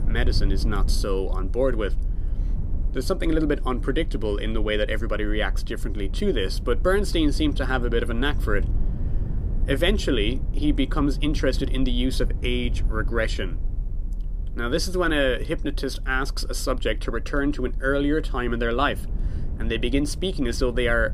medicine is not so on board with. There's something a little bit unpredictable in the way that everybody reacts differently to this, but Bernstein seems to have a bit of a knack for it. Eventually, he becomes interested in the use of age regression. Now, this is when a hypnotist asks a subject to return to an earlier time in their life, and they begin speaking as though they are